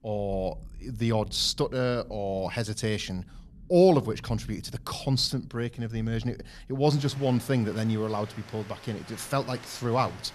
or the odd stutter, or hesitation, all of which contributed to the constant breaking of the immersion. It, it wasn't just one thing that then you were allowed to be pulled back in. It felt like throughout